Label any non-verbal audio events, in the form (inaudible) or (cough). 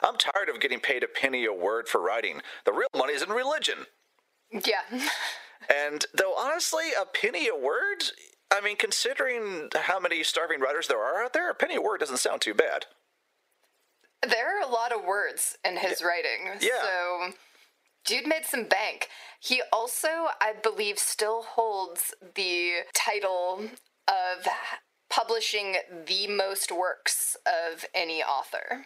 i'm tired of getting paid a penny a word for writing the real money is in religion yeah (laughs) and though honestly a penny a word I mean, considering how many starving writers there are out there, a penny a word doesn't sound too bad. There are a lot of words in his yeah. writing. Yeah. So dude made some bank. He also, I believe, still holds the title of publishing the most works of any author.